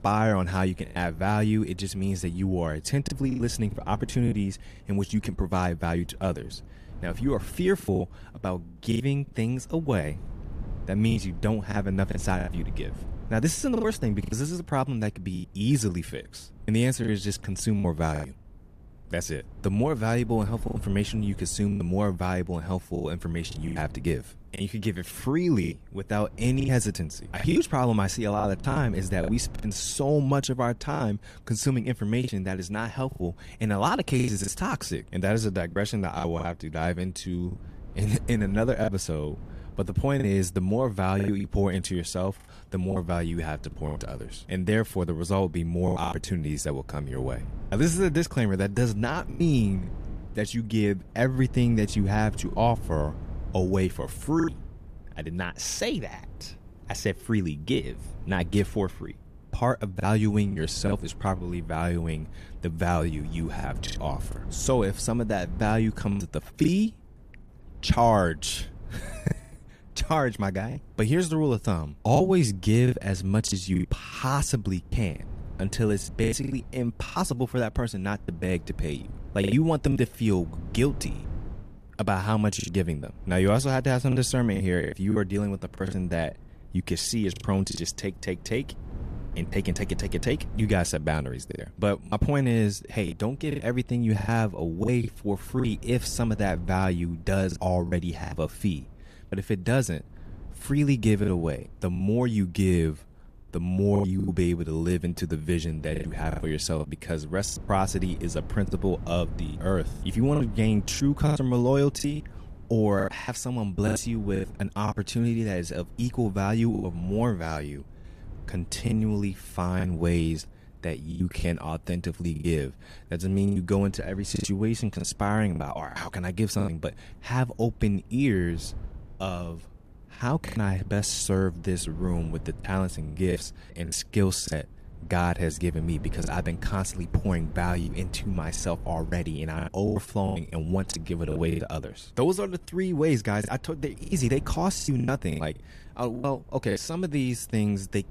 on how you can add value. It just means that you are attentively listening for opportunities in which you can provide value to others. Now, if you are fearful about giving things away, that means you don't have enough inside of you to give. Now, this isn't the worst thing because this is a problem that could be easily fixed. And the answer is just consume more value. That's it. The more valuable and helpful information you consume, the more valuable and helpful information you have to give. And you can give it freely without any hesitancy. A huge problem I see a lot of the time is that we spend so much of our time consuming information that is not helpful. In a lot of cases, it's toxic. And that is a digression that I will have to dive into in, in another episode. But the point is the more value you pour into yourself, the more value you have to pour into others. And therefore the result will be more opportunities that will come your way. Now this is a disclaimer that does not mean that you give everything that you have to offer away for free. I did not say that. I said freely give, not give for free. Part of valuing yourself is probably valuing the value you have to offer. So if some of that value comes at the fee, charge. Charge, my guy. But here's the rule of thumb always give as much as you possibly can until it's basically impossible for that person not to beg to pay you. Like, you want them to feel guilty about how much you're giving them. Now, you also have to have some discernment here if you are dealing with a person that you can see is prone to just take, take, take. And take and take it, take it, take, you guys set boundaries there. But my point is, hey, don't give everything you have away for free if some of that value does already have a fee. But if it doesn't, freely give it away. The more you give, the more you will be able to live into the vision that you have for yourself because reciprocity is a principle of the earth. If you want to gain true customer loyalty or have someone bless you with an opportunity that is of equal value or more value. Continually find ways that you can authentically give. doesn't mean you go into every situation conspiring about or how can I give something, but have open ears of how can I best serve this room with the talents and gifts and skill set? God has given me because I've been constantly pouring value into myself already and I'm overflowing and want to give it away to others. Those are the three ways, guys. I told they're easy. They cost you nothing. Like uh, well, okay, some of these things they